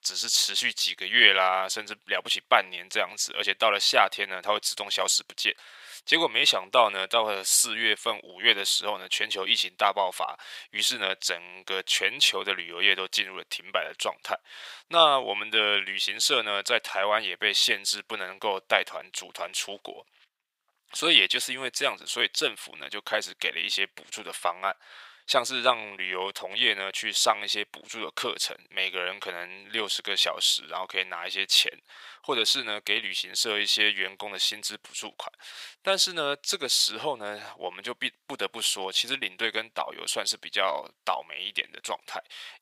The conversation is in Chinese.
只是持续几个月啦，甚至了不起半年这样子。而且到了夏天呢，它会自动消失不见。结果没想到呢，到了四月份、五月的时候呢，全球疫情大爆发，于是呢，整个全球的旅游业都进入了停摆的状态。那我们的旅行社呢，在台湾也被限制，不能够带团、组团出国。所以也就是因为这样子，所以政府呢，就开始给了一些补助的方案。像是让旅游同业呢去上一些补助的课程，每个人可能六十个小时，然后可以拿一些钱，或者是呢给旅行社一些员工的薪资补助款。但是呢，这个时候呢，我们就必不得不说，其实领队跟导游算是比较倒霉一点的状态